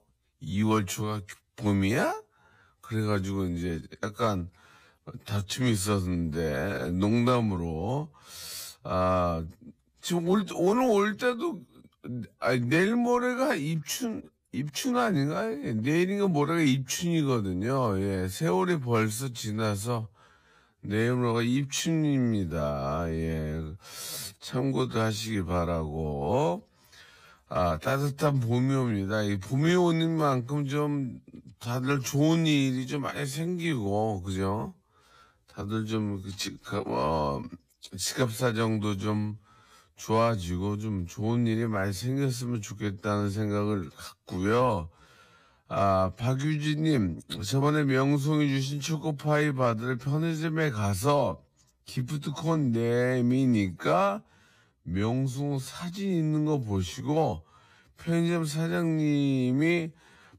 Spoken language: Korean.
(2월) 초가 봄이야 그래 가지고 이제 약간 다툼이 있었는데 농담으로 아, 지금 오늘 오늘 올 때도 아, 내일모레가 입춘 입춘 아닌가 내일인가 모레가 입춘이거든요 예, 세월이 벌써 지나서 내일모레가 입춘입니다 예 참고도 하시기 바라고 아, 따뜻한 봄이옵니다 봄이 오는 만큼 좀 다들 좋은 일이 좀 많이 생기고 그죠? 다들 좀, 그, 직, 어, 합사정도좀 좋아지고 좀 좋은 일이 많이 생겼으면 좋겠다는 생각을 갖고요. 아, 박유진님, 저번에 명성해주신 초코파이 바드를 편의점에 가서 기프트콘 내미니까 명성 사진 있는 거 보시고 편의점 사장님이